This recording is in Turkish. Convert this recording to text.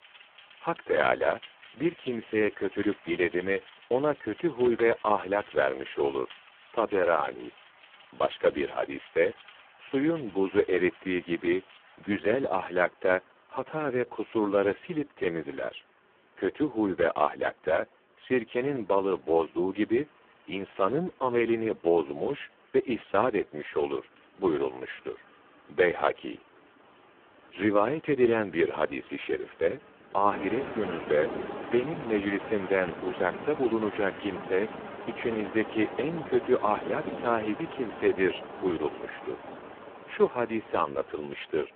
Hak Teala bir kimseye kötülük diledi mi ona kötü huy ve ahlak vermiş olur. Taberani başka bir hadiste suyun buzu erittiği gibi güzel ahlakta hata ve kusurları silip temizler. Kötü huy ve ahlakta sirkenin balı bozduğu gibi insanın amelini bozmuş ve ifsad etmiş olur buyurulmuştur. Beyhaki Rivayet edilen bir hadisi şerifte, ahiret gününde benim meclisimden uzakta bulunacak kimse, içinizdeki en kötü ahlak sahibi kimsedir buyurulmuştur şu hadisi anlatılmıştır.